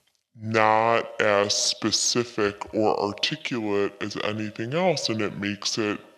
not as specific or articulate as anything else and it makes it